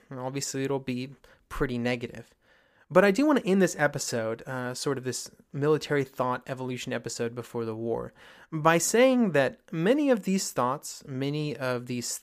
Obviously, it'll be pretty negative. But I do want to end this episode, uh, sort of this military thought evolution episode before the war, by saying that many of these thoughts, many of these